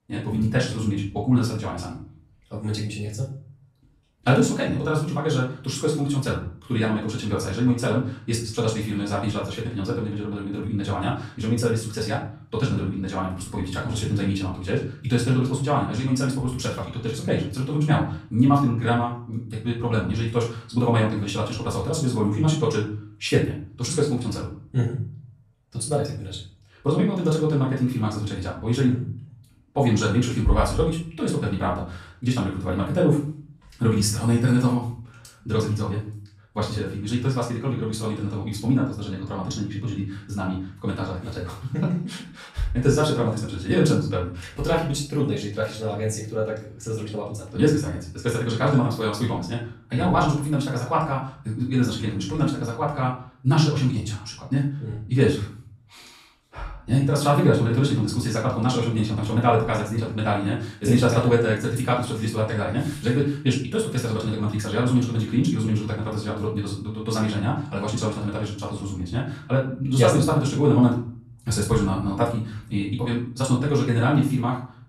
Nie? Powinni też zrozumieć ogólne zasady działania sami. A w momencie, jakim się nie chce? Ale to jest OK, nie? bo teraz zwróć uwagę, że to wszystko jest funkcją celu, który ja mam jako przedsiębiorca. Jeżeli moim celem jest sprzedaż tej firmy za 5 lat, za świetne pieniądze, pewnie będę robił inne działania. Jeżeli moim celem jest sukcesja to też będę robił inne działania, bo po prostu powiem dzieciakom, mm-hmm. że się tym zajmijcie, mam to gdzieś. I to jest też dobry sposób działania. A jeżeli moim celem jest po prostu przetrwać, i to też jest OK, żeby, chcę, żeby to wybrzmiało, nie ma w tym grama jakby problemu. Jeżeli ktoś zbudował majątek, 20 lat ciężko pracował, teraz sobie zwolnił, firma się toczy, świetnie. To wszystko jest funkcją celu. Mm-hmm. To co dalej w takim razie? Porozmawiajmy o tym, dlaczego ten marketing w firmach zazwyczaj nie działa. Bo jeżeli mm-hmm. powiem, że większość firm próbowała coś robić, to jest to pewnie prawda. Gdzieś tam rekrutowali marketerów, robili stronę internetową. Drodzy widzowie, właściciele firm, jeżeli ktoś z was kiedykolwiek robił stronę internetową i wspomina to zdarzenie jako traumatyczne, niech się podzieli z nami w komentarzach, dlaczego. To jest zawsze traumatyczne przeżycie. Nie wiem czemu zupełnie. Potrafi być trudne, jeżeli trafisz na agencję, która tak chce to zrobić na łapu zapku. To nie jest kwestia agencji. To jest kwestia tego, że każdy ma tam swoją, swój pomysł. nie? A hmm. ja uważam, że powinna być taka zakładka. Jeden z naszych klientów mówi, że powinna być taka zakładka. Nasze osiągnięcia na przykład, nie? Hmm. I wiesz. Nie? I teraz trzeba wygrać tą merytorycznie tą dyskusję z zakładką nasze osiągnięcia. On tam chciał medale pokazać, zdjęcia tych medali, nie? zdjęcia statuetek, certyfikatów sprzed 20 lat i tak dalej. Nie? Że jakby wiesz, i to jest to kwestia zobaczenia tego Matrixa. Że ja rozumiem, że to będzie cringe i rozumiem, że to tak naprawdę jest odwrotnie do, do, do, do zamierzenia, ale właśnie trzeba być na tym etapie, że trzeba to zrozumieć. Nie? Ale zostawmy, zostawmy te szczegóły na moment. Ja sobie spojrzę na, na notatki i, i powiem, zacznę od tego, że generalnie w firmach.